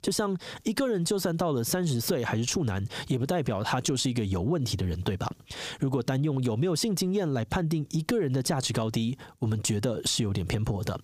就像一个人就算到了三十岁还是处男，也不代表他就是一个有问题的人，对吧？如果单用有没有性经验来判定一个人的价值高低，我们觉得是有点偏颇的